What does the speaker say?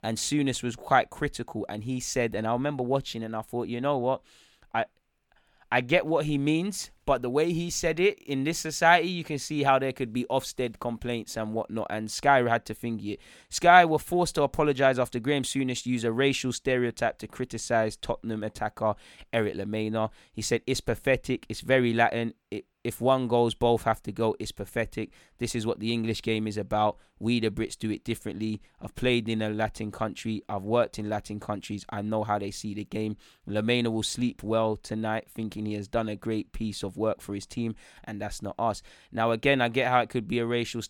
and Soonis was quite critical, and he said, and I remember watching, and I thought, you know what? I get what he means, but the way he said it in this society, you can see how there could be Ofsted complaints and whatnot. And Sky had to finger it. Sky were forced to apologize after Graham Soonish used a racial stereotype to criticize Tottenham attacker Eric Lemayna. He said, It's pathetic, it's very Latin. It. If one goes both have to go, it's pathetic. This is what the English game is about. We the Brits do it differently. I've played in a Latin country. I've worked in Latin countries. I know how they see the game. Lamena will sleep well tonight, thinking he has done a great piece of work for his team. And that's not us. Now again, I get how it could be a racial